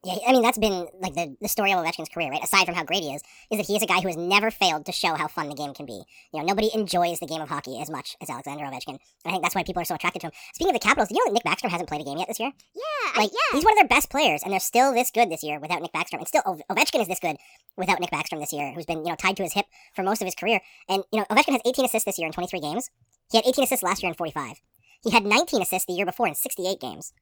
Yeah, I mean that's been like the the story of Ovechkin's career, right? Aside from how great he is, is that he is a guy who has never failed to show how fun the game can be. You know, nobody enjoys the game of hockey as much as Alexander Ovechkin. And I think that's why people are so attracted to him. Speaking of the Capitals, did you know that Nick Backstrom hasn't played a game yet this year? Yeah. Like, I, yeah. He's one of their best players, and they're still this good this year without Nick Backstrom. And still, Ovechkin is this good without Nick Backstrom this year, who's been, you know, tied to his hip for most of his career. And, you know, Ovechkin has 18 assists this year in 23 games. He had 18 assists last year in 45. He had 19 assists the year before in 68 games